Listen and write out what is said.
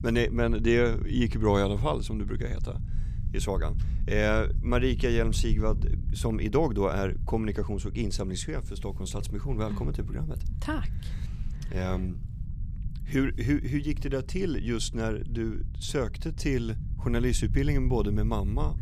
Men, nej, men det gick bra i alla fall, som du brukar heta. I sagan. Eh, Marika Hjelm Sigvard som idag då är kommunikations och insamlingschef för Stockholms stadsmission. Välkommen till programmet. Tack. Eh. Hur, hur, hur gick det där till just när du sökte till journalistutbildningen både med mamma